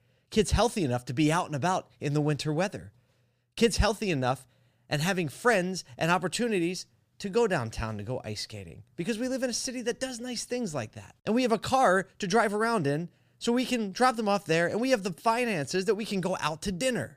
kids healthy enough to be out and about in the winter weather kids healthy enough and having friends and opportunities to go downtown to go ice skating because we live in a city that does nice things like that and we have a car to drive around in so we can drop them off there and we have the finances that we can go out to dinner